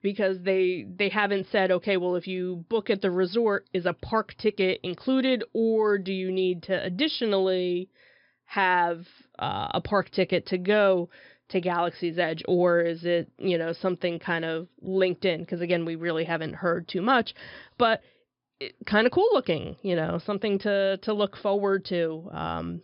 because they they haven't said okay well if you book at the resort is a park ticket included or do you need to additionally have uh, a park ticket to go to Galaxy's Edge or is it you know something kind of linked in because again we really haven't heard too much but kind of cool looking you know something to to look forward to um